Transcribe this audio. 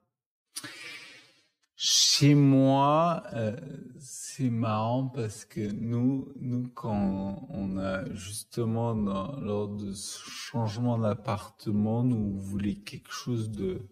chez moi, euh, c'est marrant parce que nous, nous quand on a justement, dans, lors de ce changement d'appartement, nous voulions quelque,